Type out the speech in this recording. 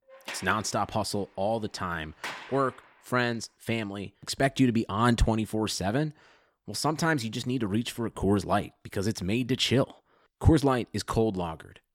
It's nonstop hustle all the time. Work, friends, family expect you to be on 24 7. Well, sometimes you just need to reach for a Coors Light because it's made to chill. Coors Light is cold lagered,